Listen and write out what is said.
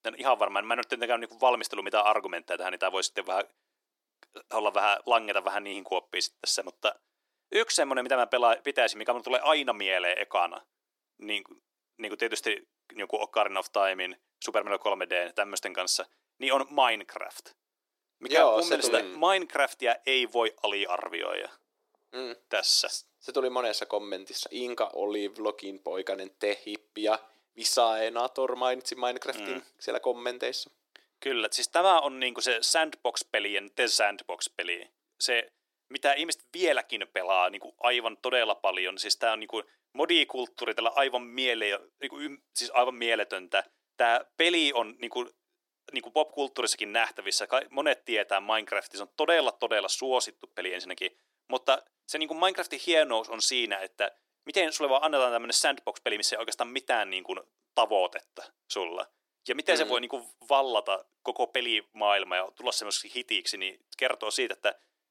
en ihan varma, mä en ole tietenkään valmistellut mitään argumentteja tähän, niin tämä voi sitten vähän, olla vähän langeta vähän niihin kuoppiin sitten tässä. Mutta yksi semmoinen, mitä mä pelaan, pitäisin, mikä mulle tulee aina mieleen ekana, niin, niin kuin tietysti joku Ocarina of Timein, Super Mario 3 ja tämmöisten kanssa, niin on Minecraft. Mikä on Minecraftia ei voi aliarvioida mm. tässä se tuli monessa kommentissa. Inka oli vlogin poikainen te ja Visa Enator mainitsi Minecraftin mm. siellä kommenteissa. Kyllä, siis tämä on niinku se sandbox-pelien The Sandbox-peli. Se, mitä ihmiset vieläkin pelaa niinku aivan todella paljon. Siis tämä on niinku modikulttuuri tällä aivan, miele- ja, niinku y- siis aivan mieletöntä. Tämä peli on niinku, niinku popkulttuurissakin nähtävissä. Monet tietää Minecraftin. on todella, todella suosittu peli ensinnäkin. Mutta se niin kuin Minecraftin hienous on siinä, että miten sulle vaan annetaan tämmöinen sandbox-peli, missä ei ole oikeastaan mitään niin kuin, tavoitetta sulla. Ja miten mm-hmm. se voi niin kuin, vallata koko pelimaailma ja tulla semmoisiksi hitiksi, niin kertoo siitä, että